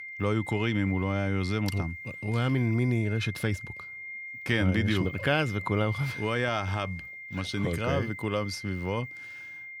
לא היו קוראים אם הוא לא היה יוזם אותם. הוא, הוא, הוא היה מין מיני, מיני רשת פייסבוק. כן, בדיוק. יש מרכז וכולם חברים. הוא היה ה-hub, <"האב", laughs> מה שנקרא, okay. וכולם סביבו.